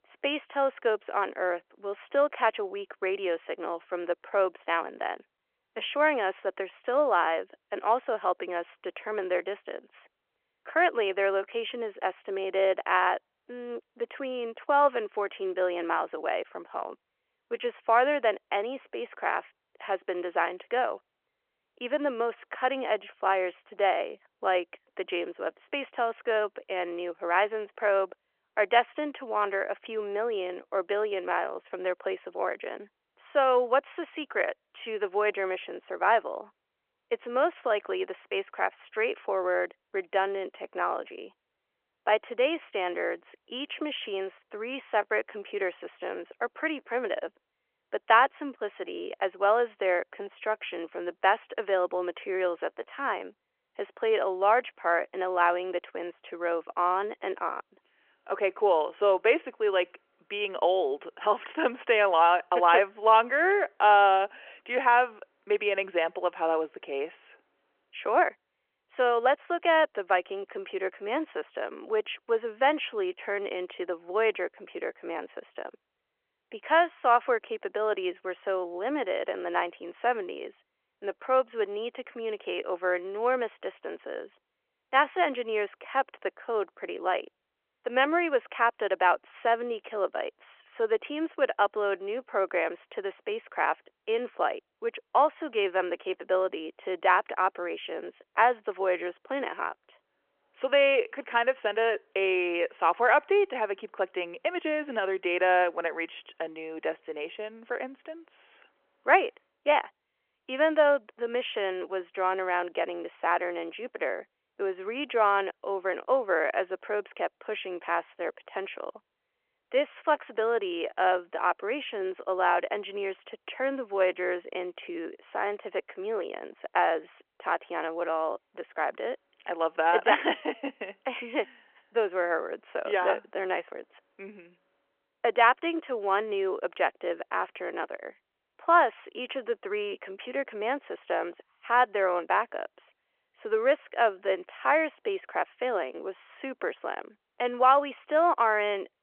space telescopes on Earth will still catch a weak radio signal from the probes now and then, assuring us that they're still alive and also helping us determine their distance. Currently their location is estimated at between 12 and 14 billion miles away from home which is farther than any spacecraft has been designed to go even the most cutting-edge flyers today like the James Webb Space Telescope and New Horizons probe are destined to wander a few million or billion miles from their place of origin so what's the secret to the Voyager mission survival it's most likely the spacecraft's straightforward redundant technology by today's standards, each machine's three separate computer systems are pretty primitive. But that simplicity, as well as their construction from the best available materials at the time, has played a large part in allowing the twins to rove on and on. Okay, cool. So basically, like being old helped them stay al- alive longer. Uh, do you have maybe an example of how that was the case? Sure. So let's look at the Viking Computer Command System, which was eventually turned into the Voyager Computer Command System. Because software capabilities were so limited in the 1970s, and the probes would need to communicate over enormous distances, NASA engineers kept the code pretty light. The memory was capped at about 70 kilobytes, so the teams would upload new programs to the spacecraft in flight, which also gave them the capability to adapt operations as the Voyager's planet hopped. So they could kind of send it a, a software update to have it keep collecting images and other data when it reached a new destination, for instance? Right, yeah. Even though the mission was drawn around getting to Saturn and Jupiter, it was redrawn over and over as the probes kept pushing past their potential. This flexibility of the operations allowed engineers to turn the Voyagers into scientific chameleons, as Tatiana Woodall described it. I love that. Adap- Those were her words, so yeah. they're, they're nice words. Mm-hmm. Adapting to one new objective after another. Plus, each of the three computer command systems had their own backups. So the risk of the entire spacecraft failing was super slim. And while we still aren't